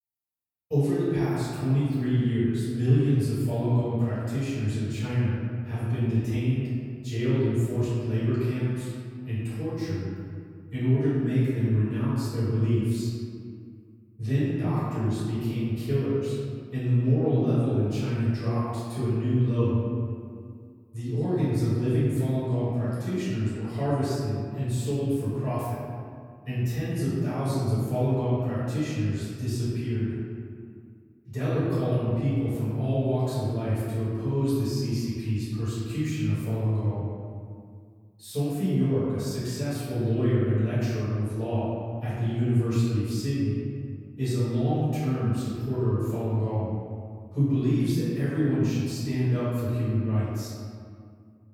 over the past 23 years, millions of falun gong practitioners in china have been detained, jailed in forced labor camps, and tortured. In order to make them renounce their beliefs. Then doctors became killers, and the moral level in China dropped to a new low. The organs of living Falun Gong practitioners were harvested and sold for profit, and tens of thousands of Falun Gong practitioners disappeared. Deller called on people from all walks of life to oppose the CCP's persecution of Falun Gong. Sophie York, a successful lawyer and lecturer of law at the University of Sydney, is a long term supporter of Falun Gong, who believes that everyone should stand up for human rights.